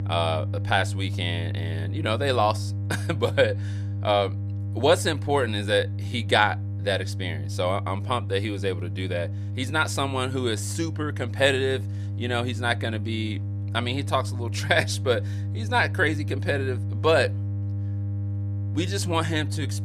uh, the past weekend, and you know they lost. but uh, what's important is that he got that experience so i'm pumped that he was able to do that he's not someone who is super competitive you know he's not going to be i mean he talks a little trash but he's not crazy competitive but we just want him to